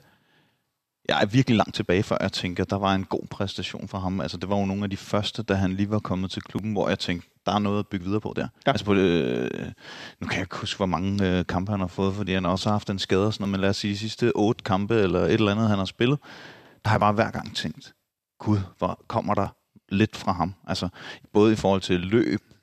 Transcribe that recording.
jeg er virkelig langt tilbage, før jeg tænker, der var en god præstation for ham. Altså, det var jo nogle af de første, da han lige var kommet til klubben, hvor jeg tænkte, der er noget at bygge videre på der. Ja. Altså på, øh, nu kan jeg ikke huske, hvor mange øh, kampe han har fået, fordi han også har haft en skade. Men lad os sige, de sidste otte kampe, eller et eller andet, han har spillet, der har jeg bare hver gang tænkt, Gud, hvor kommer der lidt fra ham? Altså, både i forhold til løb,